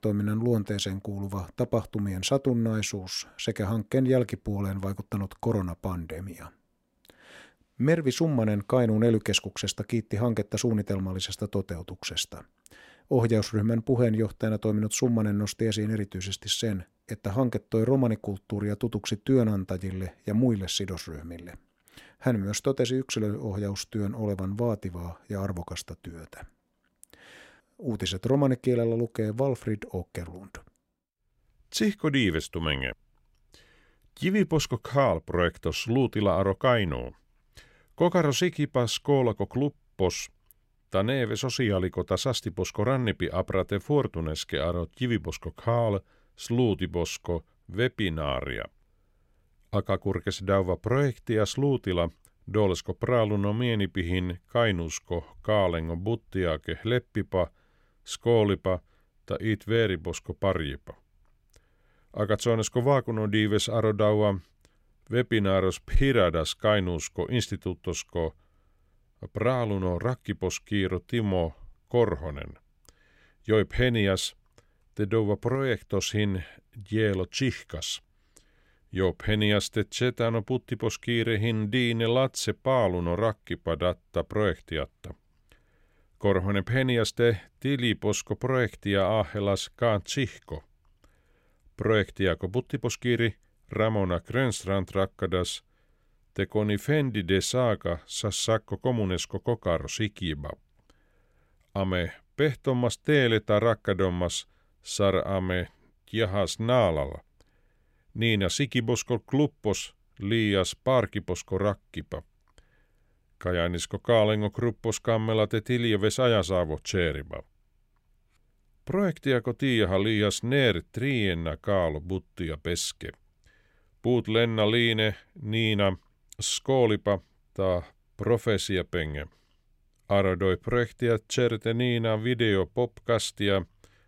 luonteeseen kuuluva tapahtumien satunnaisuus sekä hankkeen jälkipuoleen vaikuttanut koronapandemia. Mervi Summanen Kainuun elykeskuksesta kiitti hanketta suunnitelmallisesta toteutuksesta. Ohjausryhmän puheenjohtajana toiminut Summanen nosti esiin erityisesti sen, että hankettoi romanikulttuuria tutuksi työnantajille ja muille sidosryhmille. Hän myös totesi yksilöohjaustyön olevan vaativaa ja arvokasta työtä. Uutiset romanikielellä lukee Walfrid Okerlund. Tsihko diivestumenge. Kiviposko Kaal-projektos Lutila Kokaro Kokarosikipas Koolako Kluppos. Mutta neve sosiaalikota sastiposko rannipi aprate fortuneske arot kiviposko kaal sluutiposko webinaaria. Akakurkes dauva projektia sluutila dolesko praaluno mienipihin kainusko kaalengo buttiake leppipa, skoolipa tai it parjipa. Akatsoonesko vaakuno diives webinaaros piradas kainusko praaluno rakkiposkiiro Timo Korhonen. Joip henias, te douva projektoshin dielo tsihkas. jophenias henias, te tsetano puttiposkiirehin diine latse paaluno rakkipadatta projektiatta. Korhonen phenias te tiliposko projektia ahelas kaan tsihko. Projektiako puttiposkiiri Ramona Grönstrand rakkadas, te koni fendi de saaka sa sakko komunesko kokaro sikiba. Ame pehtomas teleta rakkadommas sar ame jahas naalalla. Niina sikibosko kluppos liias parkiposko rakkipa. Kajanisko kaalengo kruppos kammela te tiljeves ajasaavo tseeriba. Projektiako tiiaha liias neer trienna kaalo buttuja peske. Puut lenna liine, niina, skolipa taa profesiapenge. penge. projektia certe niina video podcastia,